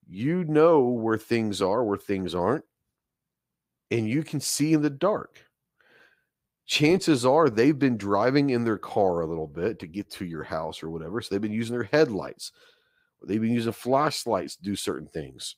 you know where things are, where things aren't, and you can see in the dark chances are they've been driving in their car a little bit to get to your house or whatever so they've been using their headlights they've been using flashlights to do certain things